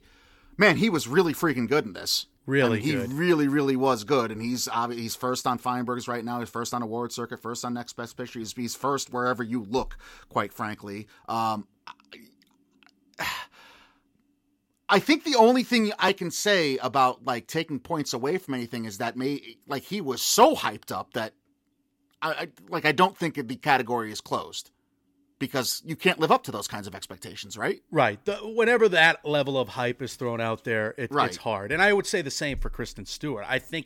Man, he was really freaking good in this. Really I mean, good. He really, really was good. And he's uh, he's first on Feinberg's right now. He's first on award circuit. First on next best picture. He's, he's first wherever you look. Quite frankly, um, I, I think the only thing I can say about like taking points away from anything is that May, like he was so hyped up that I, I, like I don't think the category is closed. Because you can't live up to those kinds of expectations, right? Right. The, whenever that level of hype is thrown out there, it, right. it's hard. And I would say the same for Kristen Stewart. I